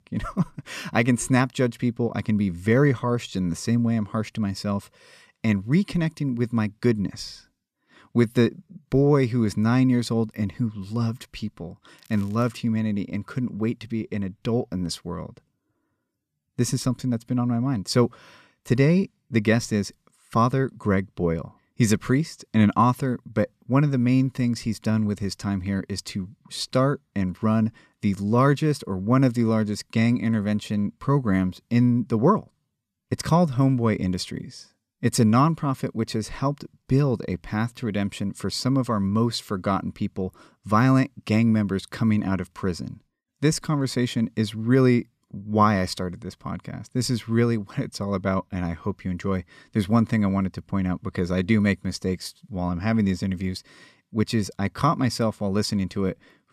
you know. I can snap judge people, I can be very harsh in the same way I'm harsh to myself. And reconnecting with my goodness, with the boy who is nine years old and who loved people and loved humanity and couldn't wait to be an adult in this world. This is something that's been on my mind. So Today, the guest is Father Greg Boyle. He's a priest and an author, but one of the main things he's done with his time here is to start and run the largest or one of the largest gang intervention programs in the world. It's called Homeboy Industries. It's a nonprofit which has helped build a path to redemption for some of our most forgotten people, violent gang members coming out of prison. This conversation is really. Why I started this podcast. This is really what it's all about, and I hope you enjoy. There's one thing I wanted to point out because I do make mistakes while I'm having these interviews, which is I caught myself while listening to it